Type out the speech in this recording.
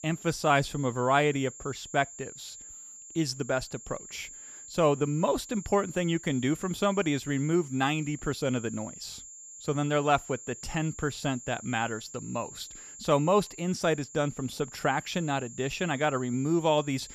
emphasized from a variety of perspectives. Is the best approach. So, the most important thing you can do from somebody is remove 90% of the noise. So then they're left with the 10% that matters the most. So most insight is done from subtraction, not addition. I got to remove all these